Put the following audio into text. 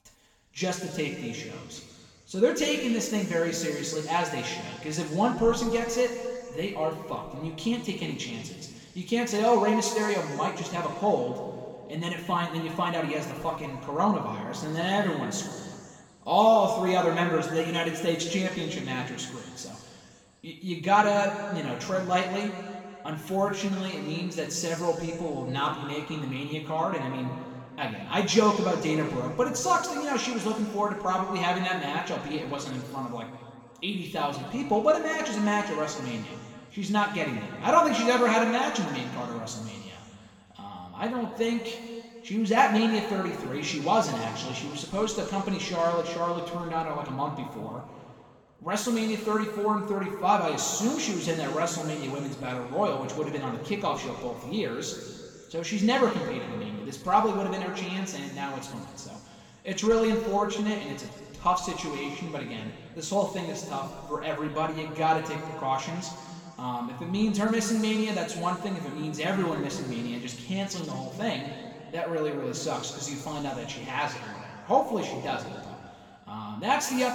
Just to tape these shows, so they're taking this thing very seriously as they should. Because if one person gets it, they are fucked, and you can't take any chances. You can't say, "Oh, Rey Mysterio might just have a cold," and then it find then you find out he has the fucking coronavirus, and then everyone's screwed. All three other members of the United States Championship match are screwed. So y- you gotta you know tread lightly. Unfortunately, it means that several people will not be making the Mania card, and I mean. Again, I joke about Dana Brooke, but it sucks that, you know, she was looking forward to probably having that match, albeit it wasn't in front of, like, 80,000 people, but a match is a match at WrestleMania. She's not getting that. I don't think she's ever had a match in the main card of WrestleMania. Um, I don't think... She was at Mania 33. She wasn't, actually. She was supposed to accompany Charlotte. Charlotte turned on her, like, a month before. WrestleMania 34 and 35, I assume she was in that WrestleMania Women's Battle Royal, which would have been on the kickoff show both years. So, she's never competed in Mania. This probably would have been her chance, and now it's gone. So, it's really unfortunate, and it's a tough situation. But again, this whole thing is tough for everybody. You gotta take precautions. Um, if it means her missing Mania, that's one thing. If it means everyone missing Mania and just canceling the whole thing, that really, really sucks because you find out that she has it or whatever. Hopefully, she doesn't, but. Um, that's the